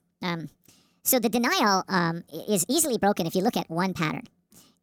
um, so the denial um, is easily broken if you look at one pattern